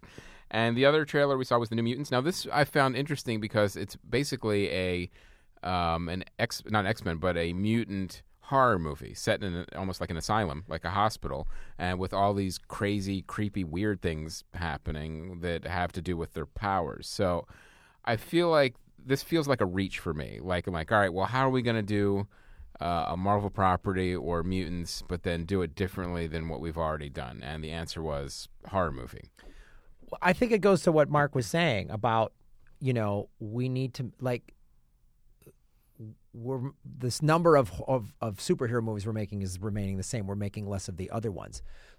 and the other trailer we saw was the New Mutants. Now, this I found interesting because it's basically a, um, an X, not an X Men, but a mutant horror movie set in an, almost like an asylum, like a hospital, and with all these crazy, creepy, weird things happening that have to do with their powers. So, I feel like. This feels like a reach for me. Like I'm like, all right, well, how are we going to do uh, a Marvel property or mutants, but then do it differently than what we've already done? And the answer was horror movie. Well, I think it goes to what Mark was saying about, you know, we need to like, we're this number of, of of superhero movies we're making is remaining the same. We're making less of the other ones.